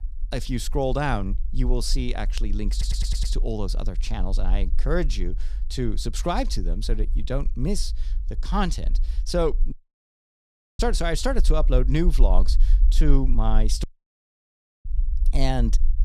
if you scroll down you will see actually links to all those other channels and i encourage you to subscribe to them so that you don't miss the content so started so i started to upload new vlogs to my stories and